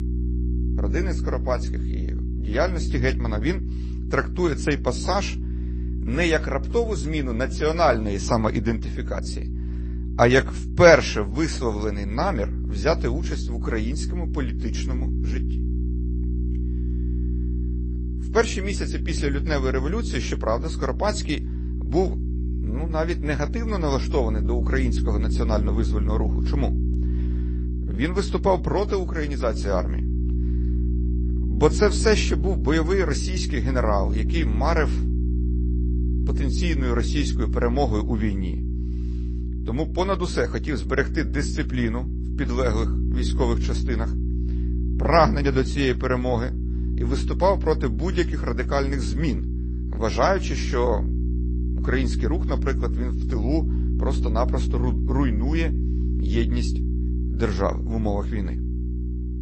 родини Скоропадських і діяльності гетьмана, він трактує цей пасаж. Не як раптову зміну національної самоідентифікації, а як вперше висловлений намір взяти участь в українському політичному житті, в перші місяці після лютневої революції, щоправда, Скоропадський був ну, навіть негативно налаштований до українського національно-визвольного руху. Чому? Він виступав проти українізації армії, бо це все ще був бойовий російський генерал, який марив. Потенційною російською перемогою у війні, тому понад усе хотів зберегти дисципліну в підлеглих військових частинах, прагнення до цієї перемоги і виступав проти будь-яких радикальних змін, вважаючи, що український рух, наприклад, він в тилу просто-напросто руйнує єдність держави в умовах війни.